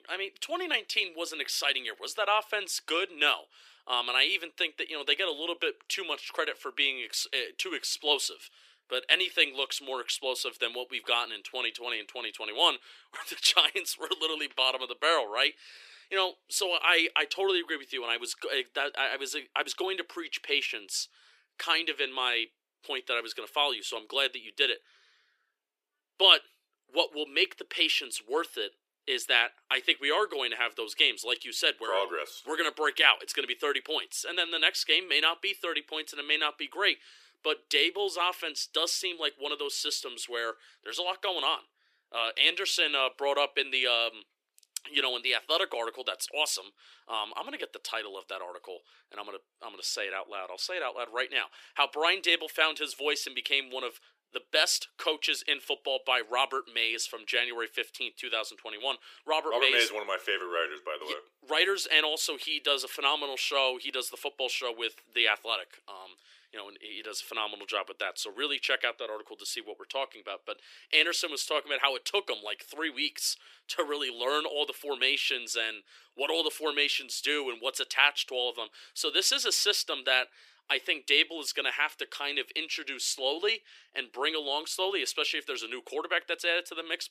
I mean, twenty nineteen was an exciting year. Was that offense good? No. Um, and I even think that you know they get a little bit too much credit for being ex- too explosive. But anything looks more explosive than what we've gotten in twenty 2020 twenty and twenty twenty one, where the Giants were literally bottom of the barrel, right? You know, so I I totally agree with you, and I was that I was I was going to preach patience, kind of in my point that I was going to follow you. So I'm glad that you did it. But what will make the patience worth it is that I think we are going to have those games, like you said, where Progress. we're going to break out. It's going to be 30 points, and then the next game may not be 30 points, and it may not be great. But Dable's offense does seem like one of those systems where there's a lot going on. Uh Anderson uh, brought up in the. um you know, in the Athletic article, that's awesome. Um, I'm gonna get the title of that article, and I'm gonna I'm gonna say it out loud. I'll say it out loud right now. How Brian Dable found his voice and became one of the best coaches in football by Robert Mays from January 15, 2021. Robert, Robert Mays is one of my favorite writers, by the way. He, writers, and also he does a phenomenal show. He does the football show with the Athletic. Um, you know, and he does a phenomenal job with that. So really check out that article to see what we're talking about. But Anderson was talking about how it took him like three weeks to really learn all the formations and what all the formations do and what's attached to all of them. So this is a system that I think Dable is going to have to kind of introduce slowly and bring along slowly, especially if there's a new quarterback that's added to the mix